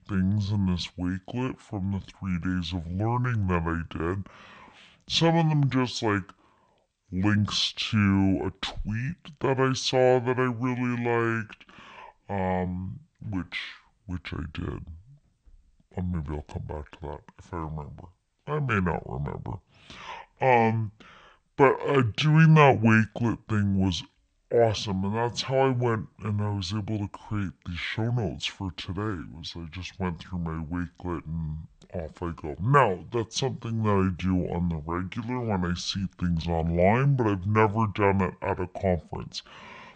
things in this wakelet from the three days of learning that I did some of them just like links to a tweet that I saw that I really liked um which which I did maybe I'll come back to that if I remember I may not remember, um, but uh, doing that Wakelet thing was awesome, and that's how I went and I was able to create these show notes for today. Was I just went through my Wakelet and off I go? Now that's something that I do on the regular when I see things online, but I've never done it at a conference.